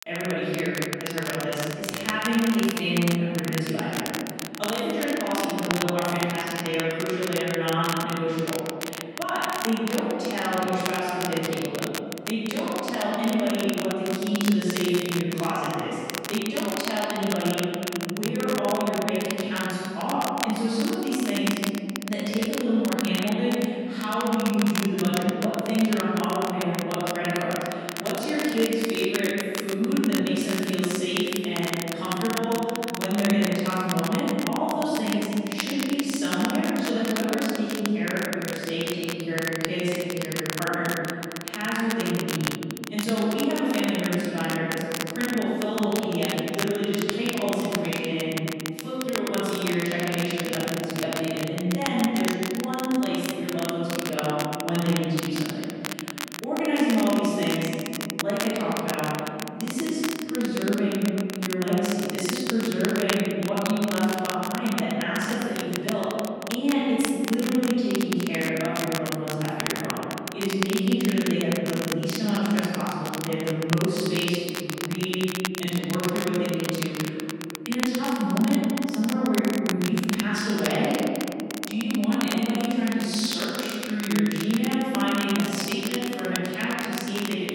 everybody here has heard about this, is having a family emergency binder. A life insurance policy and a will are fantastic, they are crucial, they are non negotiable, but they don't tell your spouse how to pay the cable bill. They don't tell anybody what the key to the safe in your closet is. They don't tell anybody where all your bank accounts are. And so some of these things that take a little more handholding, how do you do the budget? What things are on auto pay on what credit cards? What's your kids' favorite food that makes them feel safe and comfortable when they're in a tough moment? All of those things should be somewhere so that whoever is taking care of your estate, taking care of your kids, taking care of your partner has what they need. And so we have a family emergency binder. It's a printable, fillable PDF. You literally just type all this information in, flip through it once a year, check and make sure that nothing needs to be updated. And then there's one place that your loved ones can go when they need to do something. Organizing all these things, like I talked about, this is preserving your legacy. This is preserving what you left behind, the assets that you've built. And it's literally taking care of your loved ones after you're gone. It is making sure that they have the least amount of stress possible, that they have the most space to grieve and to work through what they need to. In a tough moment, somewhere where, where you've passed away, do you want anybody trying to search through your Gmail, finding a statement for an account to see if they can